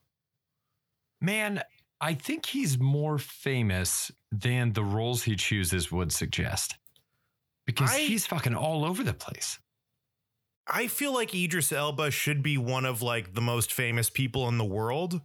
man I think he's more famous than the roles he chooses would suggest because I, he's fucking all over the place. I feel like Idris Elba should be one of like the most famous people in the world.